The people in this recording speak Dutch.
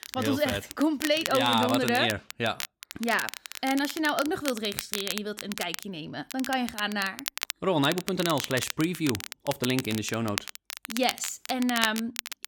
Wat was echt compleet overdonderen. Ja, wat er meer. Ja. Ja, en als je nou ook nog wilt registreren en je wilt een kijkje nemen, dan kan je gaan naar rolnijbel.nl slash preview of de link in de shownote. Yes. En